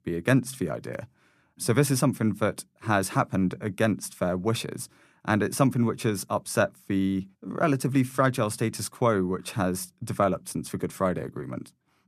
be against the idea. So, this is something that has happened against their wishes. And it's something which has upset the relatively fragile status quo which has developed since the Good Friday Agreement.